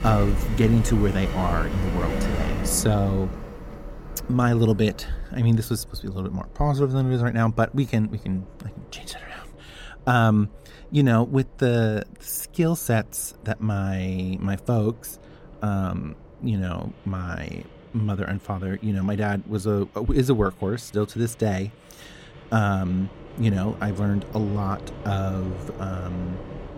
of getting to where they are in the world today so my little bit, I mean this was supposed to be a little bit more positive than it is right now, but we can we can i can change that around um you know with the skill sets that my my folks um you know my mother and father, you know my dad was a is a workhorse still to this day, um you know, I've learned a lot of um.